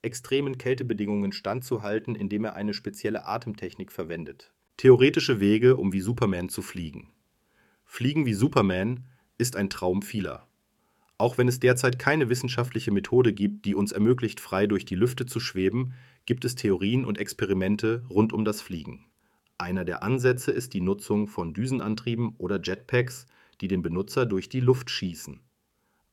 Extremen Kältebedingungen standzuhalten, indem er eine spezielle Atemtechnik verwendet. Theoretische Wege, um wie Superman zu fliegen: Fliegen wie Superman ist ein Traum vieler. Auch wenn es derzeit keine wissenschaftliche Methode gibt, die uns ermöglicht, frei durch die Lüfte zu schweben, gibt es Theorien und Experimente rund um das Fliegen. Einer der Ansätze ist die Nutzung von Düsenantrieben oder Jetpacks, die den Benutzer durch die Luft schießen.